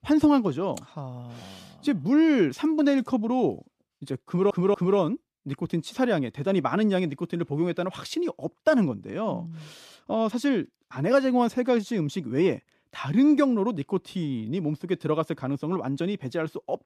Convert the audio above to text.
환성한 거죠 즉물삼 하... 분의 일 컵으로 이제 그런 니코틴 치사량에 대단히 많은 양의 니코틴을 복용했다는 확신이 없다는 건데요 음. 어~ 사실 아내가 제공한 세 가지 음식 외에 다른 경로로 니코틴이 몸속에 들어갔을 가능성을 완전히 배제할 수